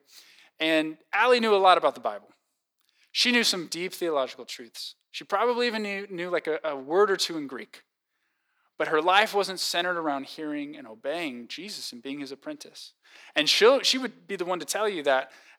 and Allie knew a lot about the Bible. She knew some deep theological truths. She probably even knew, knew like a, a word or two in Greek, but her life wasn't centered around hearing and obeying Jesus and being His apprentice. And she she would be the one to tell you that